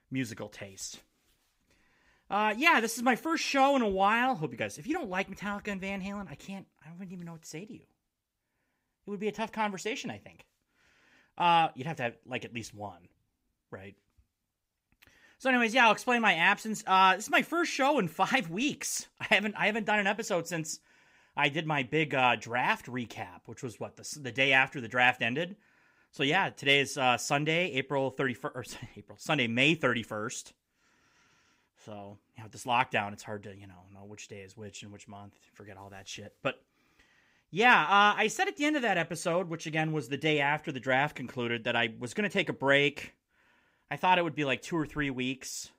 musical taste uh, yeah this is my first show in a while hope you guys if you don't like metallica and van halen i can't i don't even know what to say to you it would be a tough conversation i think uh, you'd have to have like at least one right so anyways yeah i'll explain my absence uh, this is my first show in five weeks i haven't i haven't done an episode since i did my big uh, draft recap which was what the, the day after the draft ended so yeah, today is uh, Sunday, April thirty first, April Sunday, May thirty first. So you yeah, with this lockdown, it's hard to you know know which day is which and which month. Forget all that shit. But yeah, uh, I said at the end of that episode, which again was the day after the draft concluded, that I was going to take a break. I thought it would be like two or three weeks.